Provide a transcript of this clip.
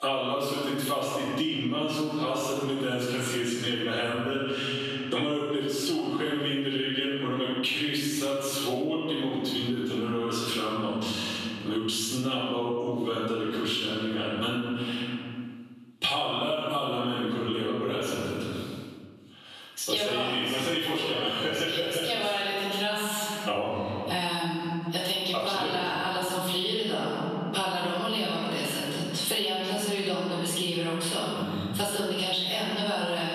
alla har suttit fast i dimman så pass att de inte ens kan se sina egna händer. De har upplevt solsken och vind i ryggen och de har kryssat svårt i motvind utan att röra sig framåt. De har gjort snabba och oväntade kursändringar. Men, Pallar alla människor att leva på det här sättet? Vad ska säger, vara, ni? Vad säger s- forskarna? Ska, ska jag vara lite krass? Ja. Uh-huh. Jag tänker Absolut. på alla, alla som flyr idag, pallar de att leva på det sättet? För egentligen så är det ju de du beskriver också, mm. fast under kanske ännu värre